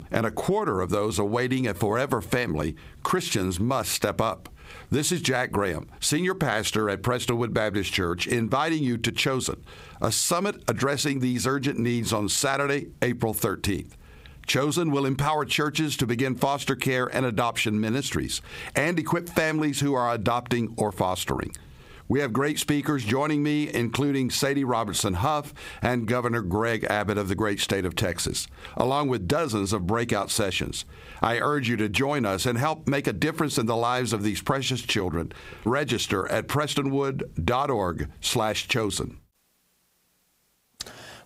and a quarter of those awaiting a forever family, Christians must step up. This is Jack Graham, Senior Pastor at Prestonwood Baptist Church, inviting you to Chosen, a summit addressing these urgent needs on Saturday, April 13th. Chosen will empower churches to begin foster care and adoption ministries and equip families who are adopting or fostering. We have great speakers joining me including Sadie Robertson Huff and Governor Greg Abbott of the great state of Texas, along with dozens of breakout sessions. I urge you to join us and help make a difference in the lives of these precious children. Register at prestonwood.org/chosen.